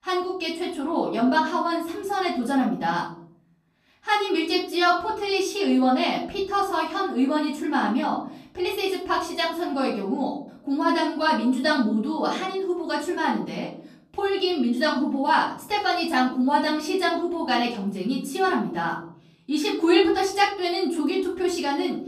한국계 최초로 연방 하원 3선에 도전합니다. 한인 밀집지역 포트리시 의원에 피터 서현 의원이 출마하며 필리세이즈 팍 시장 선거의 경우 공화당과 민주당 모두 한인 후보가 출마하는데 폴김 민주당 후보와 스테파니 장 공화당 시장 후보 간의 경쟁이 치열합니다. 29일부터 시작되는 조기 투표 시간은